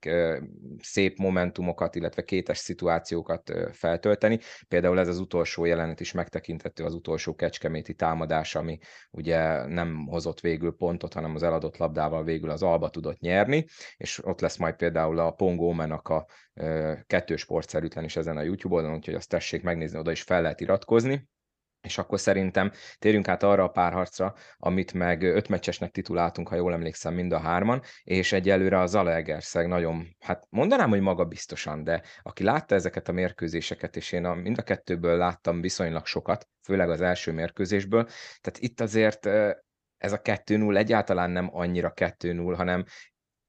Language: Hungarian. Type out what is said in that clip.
szép momentumokat, illetve kétes szituációkat feltölteni. Például ez az utolsó jelenet is megtekinthető, az utolsó kecskeméti támadás, ami ugye nem hozott végül pontot, hanem az eladott labdával végül az Alba tudott nyerni, és ott lesz majd például a Pongó a kettős is ezen a YouTube on úgyhogy azt tessék megnézni, oda is fel lehet iratkozni. És akkor szerintem térjünk át arra a párharcra, amit meg ötmecsesnek tituláltunk, ha jól emlékszem, mind a hárman, és egyelőre a Zalaegerszeg nagyon, hát mondanám, hogy maga biztosan, de aki látta ezeket a mérkőzéseket, és én a mind a kettőből láttam viszonylag sokat, főleg az első mérkőzésből, tehát itt azért ez a 2-0 egyáltalán nem annyira 2-0, hanem